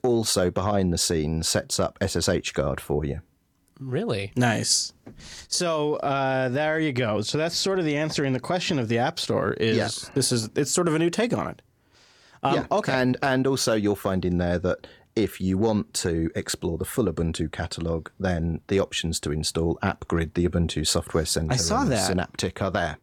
also behind the scenes sets up SSH Guard for you. Really nice. So uh, there you go. So that's sort of the answer in the question of the App Store is yeah. this is it's sort of a new take on it. Um, yeah. Okay. And, and also you'll find in there that if you want to explore the full ubuntu catalogue then the options to install appgrid the ubuntu software center I saw and that. synaptic are there